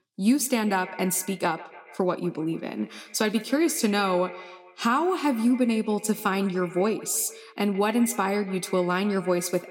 you stand up and speak up for what you believe in so i'd be curious to know how have you been able to find your voice and what inspired you to align your voice with